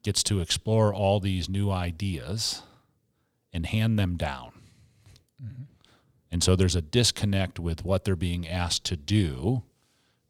gets to explore all these new ideas and hand them down, mm-hmm. and so there's a disconnect with what they're being asked to do.